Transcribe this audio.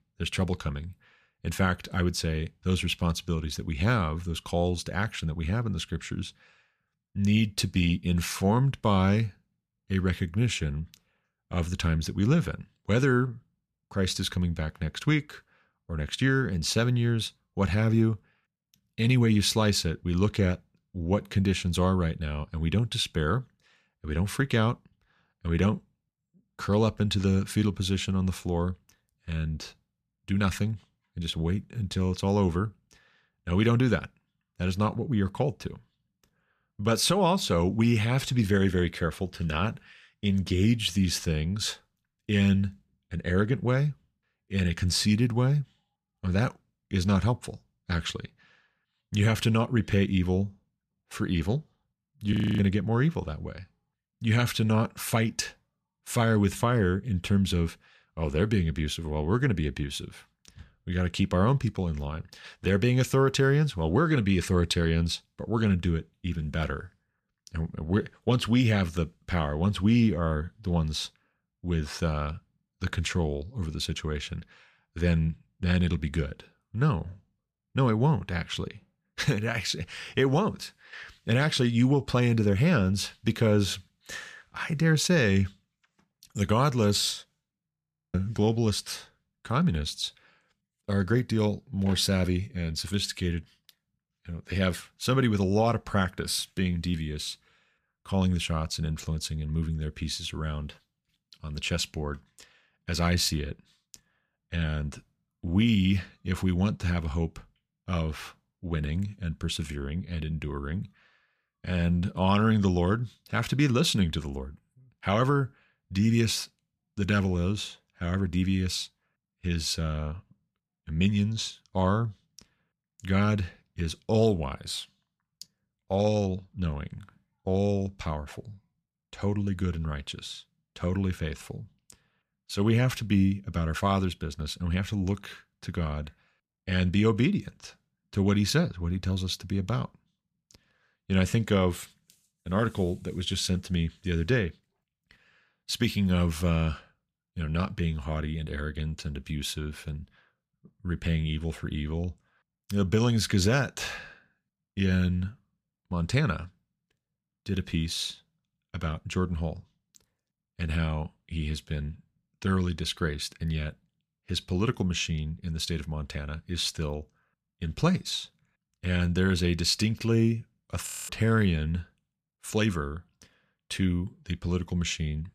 there's trouble coming in fact i would say those responsibilities that we have those calls to action that we have in the scriptures need to be informed by a recognition of the times that we live in whether Christ is coming back next week or next year in seven years, what have you. Any way you slice it, we look at what conditions are right now and we don't despair and we don't freak out and we don't curl up into the fetal position on the floor and do nothing and just wait until it's all over. No, we don't do that. That is not what we are called to. But so also, we have to be very, very careful to not engage these things in an arrogant way, in a conceited way, well, that is not helpful, actually. You have to not repay evil for evil. You're going to get more evil that way. You have to not fight fire with fire in terms of, oh, they're being abusive. Well, we're going to be abusive. We got to keep our own people in line. They're being authoritarians. Well, we're going to be authoritarians, but we're going to do it even better. And we're, once we have the power, once we are the ones with, uh, the control over the situation, then then it'll be good. No, no, it won't. Actually, it actually it won't. And actually, you will play into their hands because I dare say, the godless uh, globalist communists are a great deal more savvy and sophisticated. You know, they have somebody with a lot of practice being devious, calling the shots and influencing and moving their pieces around on the chessboard. As I see it. And we, if we want to have a hope of winning and persevering and enduring and honoring the Lord, have to be listening to the Lord. However devious the devil is, however devious his uh, minions are, God is all wise, all knowing, all powerful, totally good and righteous, totally faithful so we have to be about our father's business and we have to look to god and be obedient to what he says, what he tells us to be about. you know, i think of an article that was just sent to me the other day speaking of, uh, you know, not being haughty and arrogant and abusive and repaying evil for evil. the you know, billings gazette in montana did a piece about jordan hall and how he has been, Thoroughly disgraced, and yet his political machine in the state of Montana is still in place. And there is a distinctly authoritarian flavor to the political machine